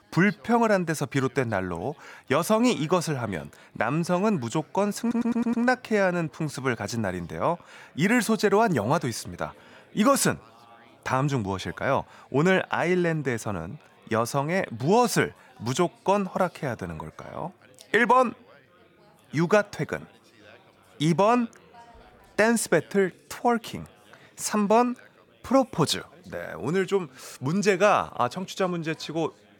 불평을 한 데서 비롯된 날로 여성이 이것을 하면 남성은 무조건 승낙해야 하는 풍습을 가진 날인데요. 이를 소재로 한 영화도 있습니다. 이것은 다음 중 무엇일까요? 오늘 아일랜드에서는 여성의 무엇을 무조건 허락해야 되는 걸까요? 1번 육아 퇴근. (2번) 댄스 배틀 트어킹 (3번) 프로포즈 네 오늘 좀 문제가 아, 청취자 문제치고